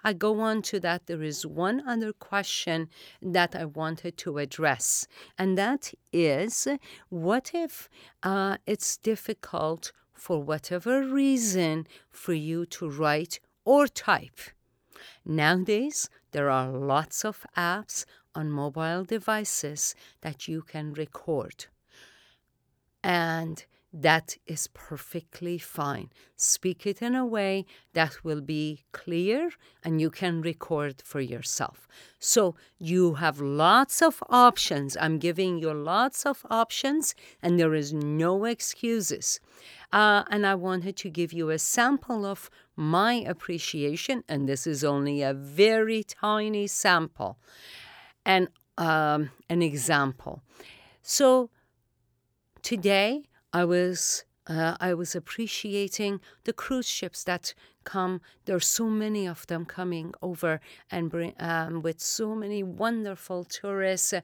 i go on to that there is one other question that i wanted to address and that is what if uh, it's difficult for whatever reason for you to write or type nowadays there are lots of apps on mobile devices that you can record and that is perfectly fine. Speak it in a way that will be clear and you can record for yourself. So, you have lots of options. I'm giving you lots of options and there is no excuses. Uh, and I wanted to give you a sample of my appreciation, and this is only a very tiny sample and um, an example. So, today, I was, uh, I was appreciating the cruise ships that come. There are so many of them coming over and bring, um, with so many wonderful tourists